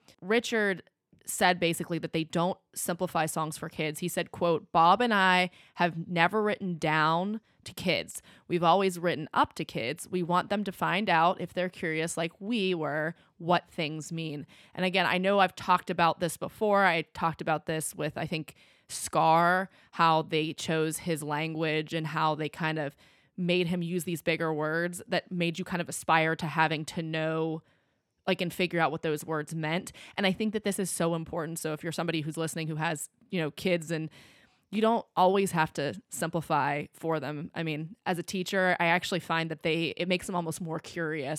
Richard said basically that they don't simplify songs for kids he said quote Bob and I have never written down to kids we've always written up to kids we want them to find out if they're curious like we were what things mean and again I know I've talked about this before I talked about this with I think Scar how they chose his language and how they kind of Made him use these bigger words that made you kind of aspire to having to know, like, and figure out what those words meant. And I think that this is so important. So, if you're somebody who's listening who has, you know, kids and you don't always have to simplify for them, I mean, as a teacher, I actually find that they it makes them almost more